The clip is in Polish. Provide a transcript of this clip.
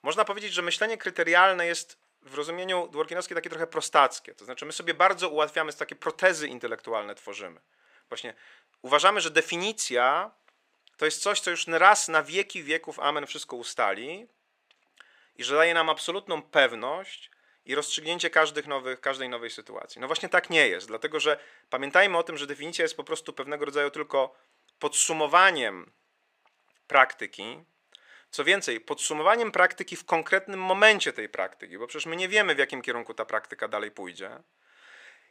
Można powiedzieć, że myślenie kryterialne jest w rozumieniu Dworkinowskiego takie trochę prostackie, to znaczy my sobie bardzo ułatwiamy, że takie protezy intelektualne tworzymy. Właśnie uważamy, że definicja to jest coś, co już raz na wieki wieków Amen wszystko ustali. I że daje nam absolutną pewność i rozstrzygnięcie każdych nowych, każdej nowej sytuacji. No właśnie tak nie jest, dlatego że pamiętajmy o tym, że definicja jest po prostu pewnego rodzaju tylko podsumowaniem praktyki. Co więcej, podsumowaniem praktyki w konkretnym momencie tej praktyki, bo przecież my nie wiemy, w jakim kierunku ta praktyka dalej pójdzie.